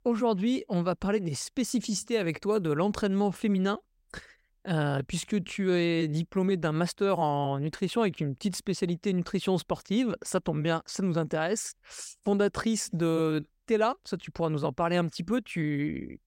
aujourd'hui on va parler des spécificités avec toi de l'entraînement féminin. Euh, puisque tu es diplômée d'un master en nutrition avec une petite spécialité nutrition sportive, ça tombe bien, ça nous intéresse. Fondatrice de... T'es là, ça tu pourras nous en parler un petit peu, tu,